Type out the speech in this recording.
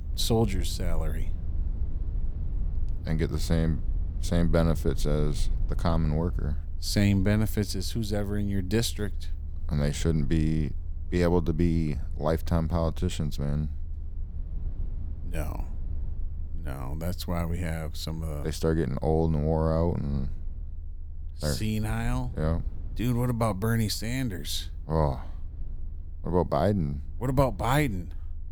soldier's salary. And get the same same benefits as the common worker. Same benefits as who's ever in your district. And they shouldn't be be able to be lifetime politicians, man. No, no, that's why we have some of the. They start getting old and wore out and start, senile. Yeah. Dude, what about Bernie Sanders? Oh, what about Biden? What about Biden?